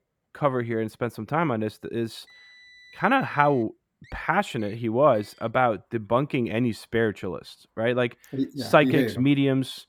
cover here and spend some time on this th- is kind of how passionate he was about debunking any spiritualist, right? Like yeah, psychics, yeah, yeah, yeah. mediums.